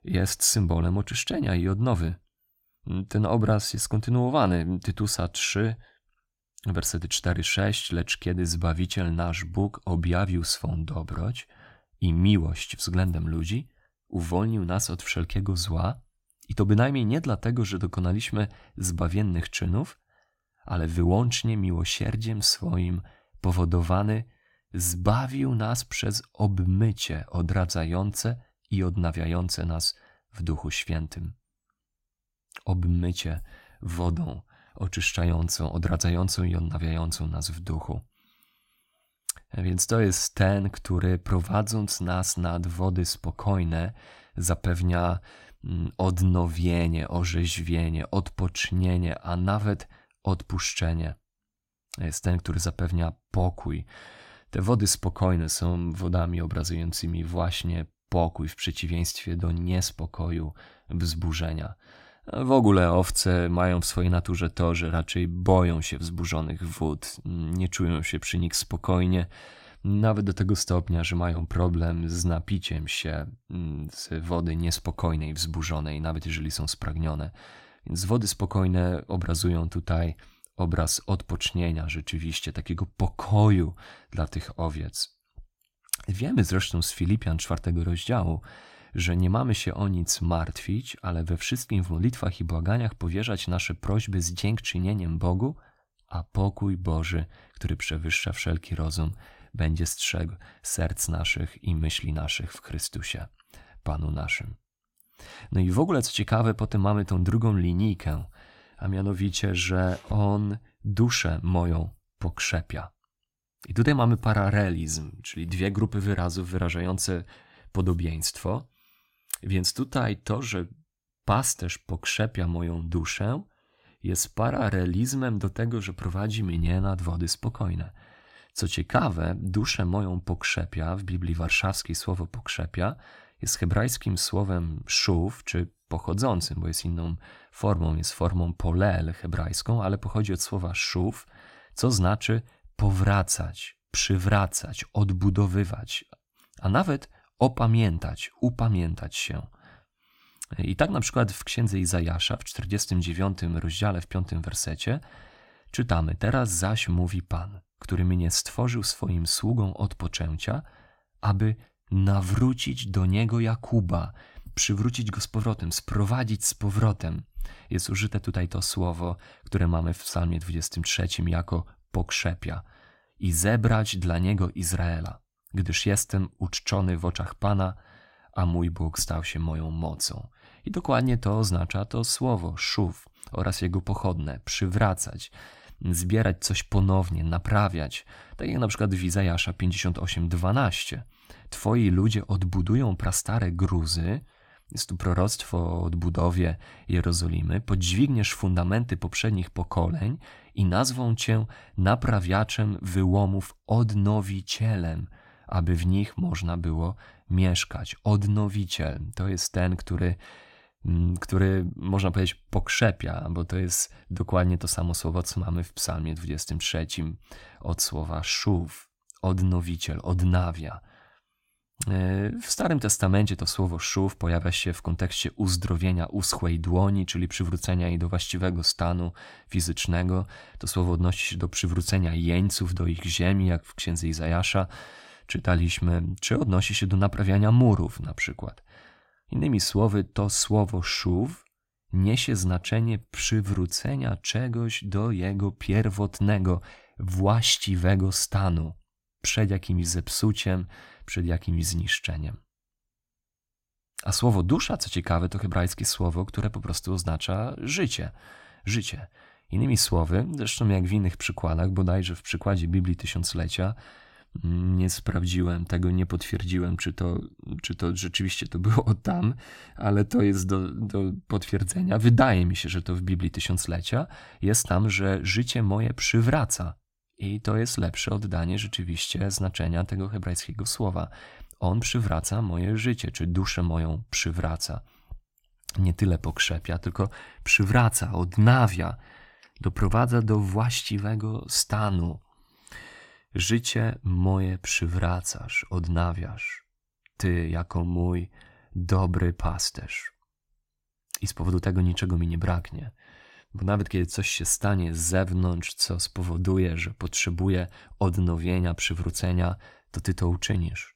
jest symbolem oczyszczenia i odnowy. Ten obraz jest kontynuowany. Tytusa 3, wersety 4, 6. Lecz kiedy Zbawiciel, nasz Bóg, objawił swą dobroć i miłość względem ludzi, uwolnił nas od wszelkiego zła. I to bynajmniej nie dlatego, że dokonaliśmy zbawiennych czynów, ale wyłącznie miłosierdziem swoim, powodowany, zbawił nas przez obmycie, odradzające i odnawiające nas w Duchu Świętym. Obmycie wodą oczyszczającą, odradzającą i odnawiającą nas w Duchu. Więc to jest ten, który, prowadząc nas nad wody spokojne, zapewnia, Odnowienie, orzeźwienie, odpocznienie, a nawet odpuszczenie jest ten, który zapewnia pokój. Te wody spokojne są wodami obrazującymi właśnie pokój, w przeciwieństwie do niespokoju, wzburzenia. W ogóle, owce mają w swojej naturze to, że raczej boją się wzburzonych wód, nie czują się przy nich spokojnie. Nawet do tego stopnia, że mają problem z napiciem się z wody niespokojnej, wzburzonej, nawet jeżeli są spragnione. Więc wody spokojne obrazują tutaj obraz odpocznienia, rzeczywiście takiego pokoju dla tych owiec. Wiemy zresztą z Filipian czwartego rozdziału, że nie mamy się o nic martwić, ale we wszystkim w modlitwach i błaganiach powierzać nasze prośby z dziękczynieniem Bogu, a pokój Boży, który przewyższa wszelki rozum, będzie strzegł serc naszych i myśli naszych w Chrystusie, Panu naszym. No i w ogóle co ciekawe, potem mamy tą drugą linijkę, a mianowicie, że on duszę moją pokrzepia. I tutaj mamy paralelizm, czyli dwie grupy wyrazów wyrażające podobieństwo. Więc tutaj to, że pasterz pokrzepia moją duszę, jest paralelizmem do tego, że prowadzi mnie nad wody spokojne. Co ciekawe, duszę moją pokrzepia, w Biblii Warszawskiej słowo pokrzepia jest hebrajskim słowem szów, czy pochodzącym, bo jest inną formą, jest formą polel hebrajską, ale pochodzi od słowa szów, co znaczy powracać, przywracać, odbudowywać, a nawet opamiętać, upamiętać się. I tak na przykład w księdze Izajasza w 49 rozdziale w 5 wersecie czytamy, teraz zaś mówi Pan który mnie stworzył swoim sługą odpoczęcia, aby nawrócić do Niego Jakuba, przywrócić Go z powrotem, sprowadzić z powrotem. Jest użyte tutaj to słowo, które mamy w psalmie 23, jako pokrzepia. I zebrać dla Niego Izraela, gdyż jestem uczczony w oczach Pana, a mój Bóg stał się moją mocą. I dokładnie to oznacza to słowo szów oraz jego pochodne, przywracać zbierać coś ponownie, naprawiać. Tak jak na przykład w Izajasza 58, 12. Twoi ludzie odbudują prastare gruzy, jest tu proroctwo o odbudowie Jerozolimy, podźwigniesz fundamenty poprzednich pokoleń i nazwą cię naprawiaczem wyłomów, odnowicielem, aby w nich można było mieszkać. Odnowiciel to jest ten, który który, można powiedzieć, pokrzepia, bo to jest dokładnie to samo słowo, co mamy w psalmie 23, od słowa szów, odnowiciel, odnawia. W Starym Testamencie to słowo szów pojawia się w kontekście uzdrowienia uschłej dłoni, czyli przywrócenia jej do właściwego stanu fizycznego. To słowo odnosi się do przywrócenia jeńców do ich ziemi, jak w księdze Izajasza czytaliśmy, czy odnosi się do naprawiania murów na przykład. Innymi słowy, to słowo szów niesie znaczenie przywrócenia czegoś do jego pierwotnego, właściwego stanu, przed jakimś zepsuciem, przed jakimś zniszczeniem. A słowo dusza, co ciekawe, to hebrajskie słowo, które po prostu oznacza życie. Życie. Innymi słowy, zresztą jak w innych przykładach, bodajże w przykładzie Biblii Tysiąclecia. Nie sprawdziłem tego, nie potwierdziłem, czy to to rzeczywiście to było tam, ale to jest do, do potwierdzenia. Wydaje mi się, że to w Biblii tysiąclecia jest tam, że życie moje przywraca. I to jest lepsze oddanie rzeczywiście znaczenia tego hebrajskiego słowa. On przywraca moje życie, czy duszę moją przywraca. Nie tyle pokrzepia, tylko przywraca, odnawia, doprowadza do właściwego stanu. Życie moje przywracasz, odnawiasz. Ty, jako mój dobry pasterz. I z powodu tego niczego mi nie braknie. Bo nawet kiedy coś się stanie z zewnątrz, co spowoduje, że potrzebuję odnowienia, przywrócenia, to ty to uczynisz.